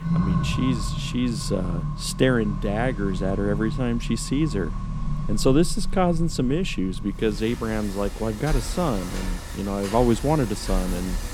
I mean, she's she's uh, staring daggers at her every time she sees her. And so this is causing some issues because Abraham's like, well, I've got a son, and you know, I've always wanted a son, and